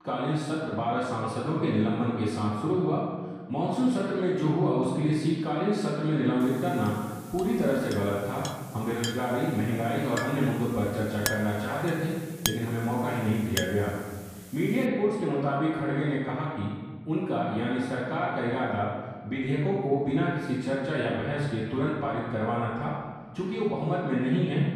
सत्र बारह सांसदों के निलंबन के साथ शुरू हुआ मानसून सत्र में जो हुआ उसके लिए शीतकालीन सत्र में निलंबित करना पूरी तरह से गलत था हम बेरोजगारी महंगाई और अन्य मुद्दों पर चर्चा करना चाहते थे लेकिन हमें मौका ही नहीं दिया गया मीडिया रिपोर्ट्स के मुताबिक खड़गे ने कहा कि उनका यानी सरकार का इरादा विधेयकों को बिना किसी चर्चा या बहस के तुरंत पारित करवाना था चूँकि वो बहुमत में नहीं है